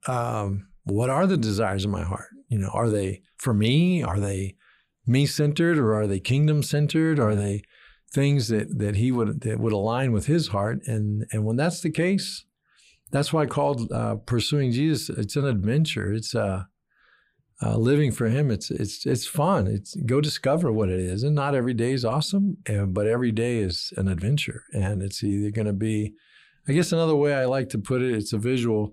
um, what are the desires of my heart? You know, are they for me? are they me centered or are they kingdom centered? Are they things that, that he would that would align with his heart? and and when that's the case, that's why I called uh, pursuing Jesus, it's an adventure. It's uh, uh living for him. it's it's it's fun. It's go discover what it is. and not every day is awesome, but every day is an adventure. and it's either gonna be i guess another way i like to put it, it's a visual.